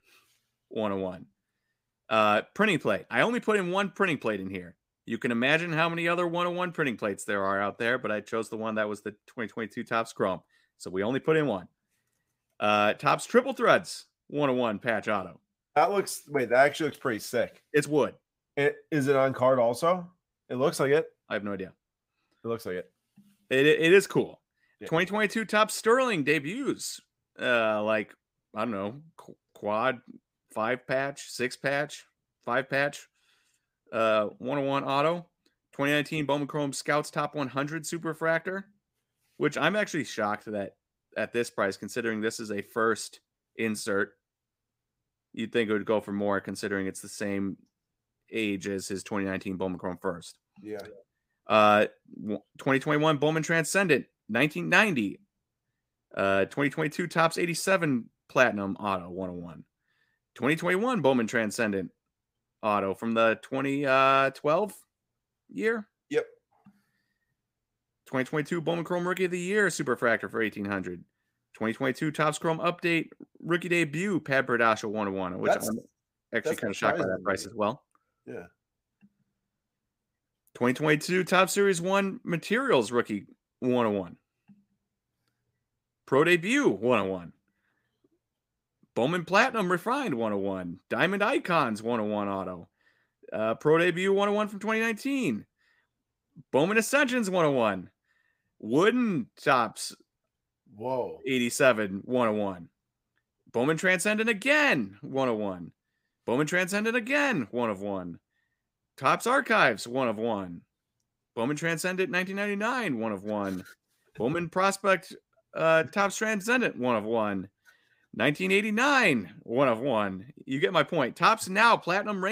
101. Uh Printing plate. I only put in one printing plate in here. You can imagine how many other 101 printing plates there are out there, but I chose the one that was the 2022 Tops Chrome. So we only put in one. Uh, Tops Triple Threads 101 Patch Auto. That looks, wait, that actually looks pretty sick. It's wood. It, is it on card also it looks like it i have no idea it looks like it it, it is cool yeah. 2022 top sterling debuts uh like i don't know quad five patch six patch five patch uh one one auto 2019 boma chrome scouts top 100 superfractor which i'm actually shocked that at this price considering this is a first insert you'd think it would go for more considering it's the same Age as his 2019 Bowman Chrome first, yeah. Uh, 2021 Bowman Transcendent 1990, uh, 2022 Tops 87 Platinum Auto 101, 2021 Bowman Transcendent Auto from the 2012 uh, year, yep. 2022 Bowman Chrome Rookie of the Year Super Fractor for 1800, 2022 Tops Chrome Update Rookie Debut, Pad Berdasha 101, which that's, I'm actually kind of shocked by that price maybe. as well. Yeah. 2022 Top Series One Materials Rookie One Hundred One. Pro Debut One Hundred One. Bowman Platinum Refined One Hundred One. Diamond Icons One Hundred One Auto. Uh, Pro Debut One Hundred One from 2019. Bowman Ascensions One Hundred One. Wooden Tops. Whoa. Eighty Seven One Hundred One. Bowman Transcendent Again One Hundred One. Bowman Transcendent again, one of one. Tops Archives, one of one. Bowman Transcendent, 1999, one of one. Bowman Prospect, uh, Tops Transcendent, one of one. 1989, one of one. You get my point. Tops now Platinum